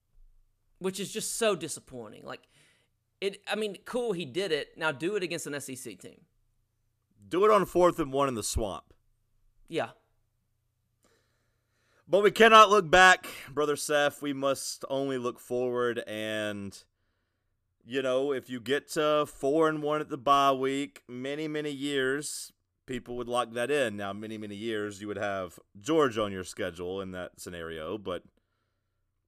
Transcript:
which is just so disappointing like it i mean cool he did it now do it against an sec team do it on fourth and one in the swamp yeah but we cannot look back brother seth we must only look forward and you know if you get to four and one at the bye week many many years people would lock that in now many many years you would have george on your schedule in that scenario but